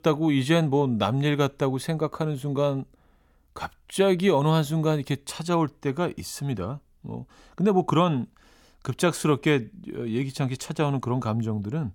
이젠 뭐남일 같다고 생각하는 순간 갑자기 어느 한 순간 이렇게 찾아올 때가 있습니다 뭐~ 근데 뭐~ 그런 급작스럽게 얘기치 않게 찾아오는 그런 감정들은